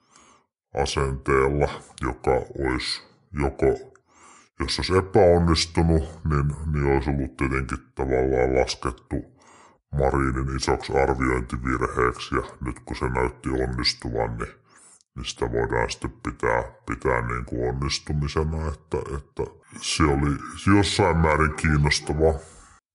asenteella, joka olisi joko, jos olisi epäonnistunut, niin, niin olisi ollut tietenkin tavallaan laskettu Mariinin isoksi arviointivirheeksi, ja nyt kun se näytti onnistuvan, niin, niin sitä voidaan sitten pitää, pitää niin onnistumisena, että, että, se oli jossain määrin kiinnostavaa.